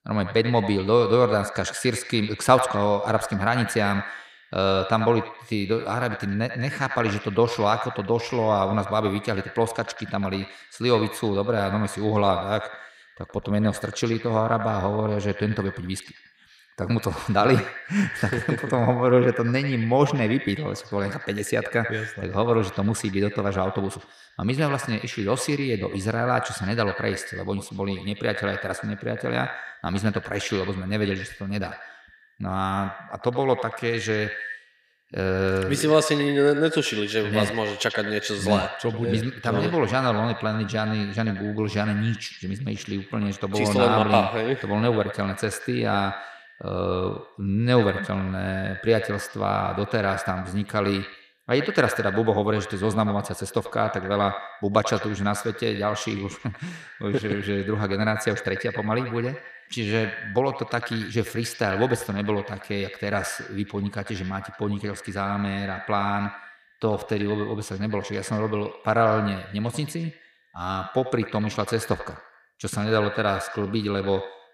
normálne bedmobil do, Jordánska, k, sírským, k saúdsko arabským hraniciám. E, tam boli tí Arabi, nechápali, že to došlo, ako to došlo a u nás baby vyťahli tie ploskačky, tam mali slivovicu, dobre, a nome si uhla, tak, tak potom jedného strčili toho Araba a hovoria, že tento vie piť visky tak mu to dali. tak potom hovoril, že to není možné vypiť, lebo si to boli nejaká 50 tak hovoril, že to musí byť do toho vášho autobusu. No a my sme vlastne išli do Sýrie, do Izraela, čo sa nedalo prejsť, lebo oni sú boli nepriatelia, aj teraz sú nepriatelia. No a my sme to prešli, lebo sme nevedeli, že sa to nedá. No a, a to bolo také, že... E, my ste vlastne netušili, ne, že nie. vás môže čakať niečo zlé. Nie. Čo my nie? my sme, tam čo nebolo, čo nebolo žiadne Lonely Planet, žiadny, Google, žiadne nič. Že my sme išli úplne, že to bolo, návly, mapa, to bolo neuveriteľné cesty. A, Uh, neuveriteľné priateľstvá doteraz tam vznikali. A je to teraz teda, Bubo hovorí, že to je zoznamovacia cestovka, tak veľa bubačat už na svete ďalších, že už, už, už, už druhá generácia už tretia pomaly bude. Čiže bolo to taký, že freestyle vôbec to nebolo také, jak teraz vy podnikáte, že máte podnikateľský zámer a plán. To vtedy vôbec tak nebolo. Všetko ja som robil paralelne v nemocnici a popri tom išla cestovka, čo sa nedalo teraz sklbiť, lebo